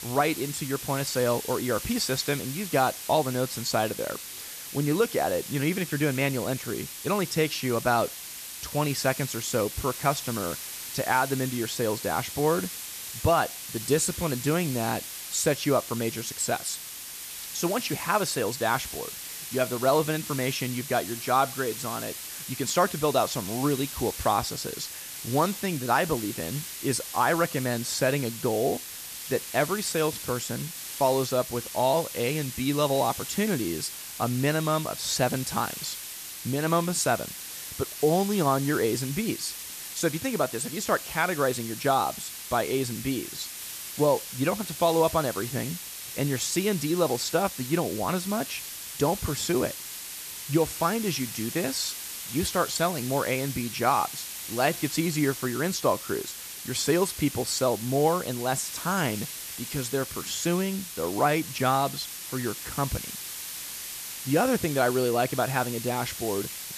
right into your point of sale or ERP system and you've got all the notes inside of there. When you look at it, you know, even if you're doing manual entry, it only takes you about 20 seconds or so per customer to add them into your sales dashboard. But the discipline of doing that sets you up for major success. So once you have a sales dashboard, you have the relevant information. You've got your job grades on it. You can start to build out some really cool processes. One thing that I believe in is I recommend setting a goal that every salesperson follows up with all A and B level opportunities a minimum of seven times, minimum of seven, but only on your A's and B's. So, if you think about this, if you start categorizing your jobs by A's and B's, well, you don't have to follow up on everything. And your C and D level stuff that you don't want as much, don't pursue it. You'll find as you do this, you start selling more A and B jobs. Life gets easier for your install crews. Your salespeople sell more in less time because they're pursuing the right jobs for your company. The other thing that I really like about having a dashboard.